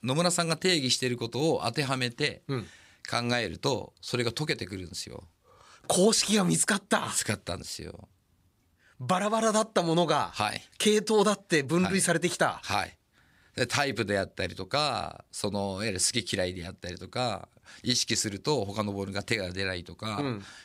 野村さんが定義していることを当てはめて考えるとそれが解けてくるんですよ。うん、公式が見つかった見つかったんですよ。バラバラだったものが、はい、系統だって分類されてきた。はいはい、でタイプであったりとかそのいわゆる好き嫌いであったりとか意識すると他のボールが手が出ないとか